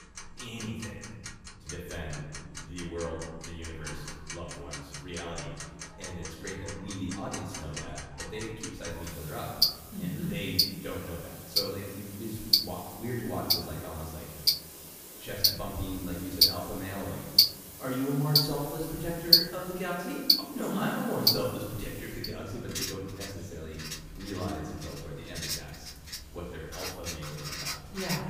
anything to defend the world, the universe, loved ones, reality. And it's great that we, the audience, know that. But they keep sizing each other up, mm-hmm. and they don't know that. So, like, you, it's wa- weird to watch this, like, almost like chest bumping. Like you said, alpha male. Of like, are you a more selfless protector of the galaxy? Oh, mm-hmm. No, I'm a more selfless protector of the galaxy. But they don't necessarily realize until toward the end that that's. What they're alpha mailing about. Yeah.